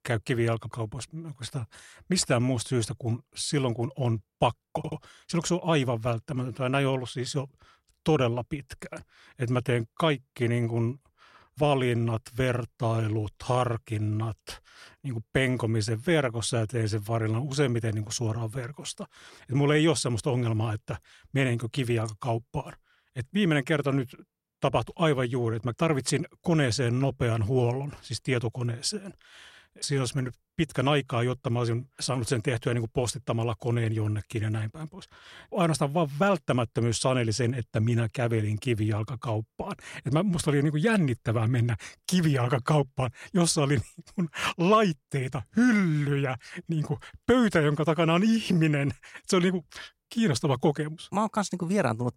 käy kivijalkakaupoista mistään muusta syystä kuin silloin, kun on pakko. Silloin kun se on aivan välttämätöntä ja näin on ollut siis jo todella pitkään, että mä teen kaikki niin kuin valinnat, vertailut, harkinnat niin penkomisen verkossa ja tein sen varrella useimmiten niin suoraan verkosta. Et mulla ei ole sellaista ongelmaa, että menenkö kivi kauppaan. Et viimeinen kerta nyt tapahtui aivan juuri, että mä tarvitsin koneeseen nopean huollon, siis tietokoneeseen. Siinä olisi mennyt pitkän aikaa, jotta mä olisin saanut sen tehtyä niin kuin postittamalla koneen jonnekin ja näin päin pois. Ainoastaan vaan välttämättömyys saneli sen, että minä kävelin kivijalkakauppaan. Et mä, musta oli niin kuin jännittävää mennä kivijalkakauppaan, jossa oli niin kuin laitteita, hyllyjä, niin kuin pöytä, jonka takana on ihminen. se on niin kuin kiinnostava kokemus. Mä oon myös niin vieraantunut